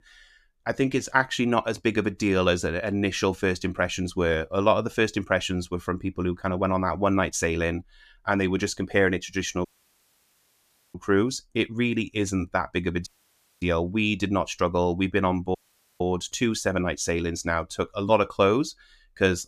i think it's actually not as big of a deal as the initial first impressions were a lot of the first impressions were from people who kind of went on that one night sailing and they were just comparing it to traditional cruise it really isn't that big of a deal we did not struggle we've been on board two seven night sailings now took a lot of clothes because